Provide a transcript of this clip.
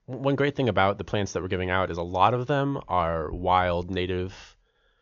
one great thing about the plants that we're giving out is a lot of them are wild native